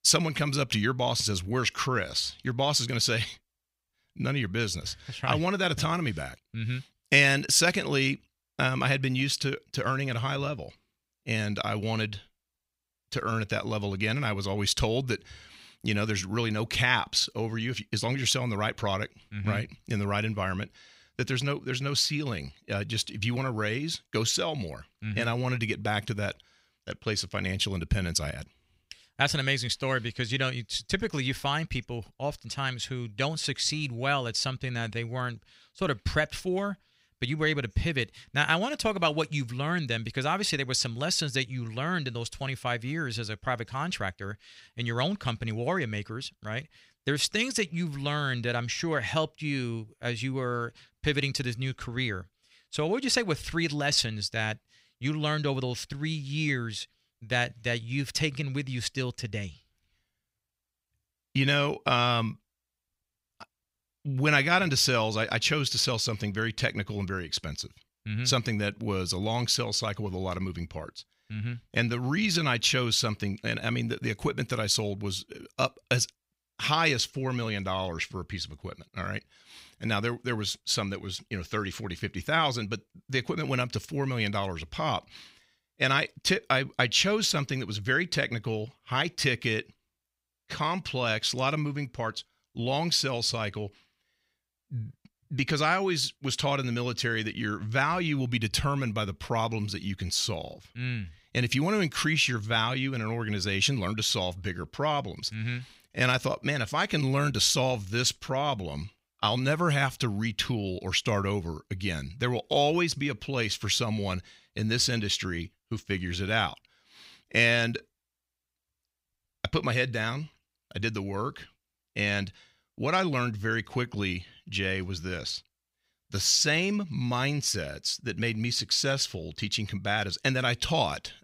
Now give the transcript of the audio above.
someone comes up to your boss and says where's chris your boss is going to say none of your business that's right. i wanted that autonomy back mm-hmm. and secondly um, i had been used to to earning at a high level and i wanted to earn at that level again and i was always told that you know, there's really no caps over you. If you as long as you're selling the right product, mm-hmm. right, in the right environment, that there's no there's no ceiling. Uh, just if you want to raise, go sell more. Mm-hmm. And I wanted to get back to that that place of financial independence I had. That's an amazing story because you know, you t- typically you find people oftentimes who don't succeed well at something that they weren't sort of prepped for. But you were able to pivot. Now I want to talk about what you've learned then because obviously there were some lessons that you learned in those 25 years as a private contractor in your own company Warrior Makers, right? There's things that you've learned that I'm sure helped you as you were pivoting to this new career. So what would you say were three lessons that you learned over those 3 years that that you've taken with you still today? You know, um when I got into sales, I, I chose to sell something very technical and very expensive, mm-hmm. something that was a long sales cycle with a lot of moving parts. Mm-hmm. And the reason I chose something, and I mean, the, the equipment that I sold was up as high as $4 million for a piece of equipment. All right. And now there there was some that was, you know, 30, 40, 50,000, but the equipment went up to $4 million a pop. And I, t- I, I chose something that was very technical, high ticket, complex, a lot of moving parts, long sales cycle because i always was taught in the military that your value will be determined by the problems that you can solve. Mm. And if you want to increase your value in an organization, learn to solve bigger problems. Mm-hmm. And i thought, man, if i can learn to solve this problem, i'll never have to retool or start over again. There will always be a place for someone in this industry who figures it out. And i put my head down, i did the work and what I learned very quickly, Jay, was this the same mindsets that made me successful teaching combatives, and that I taught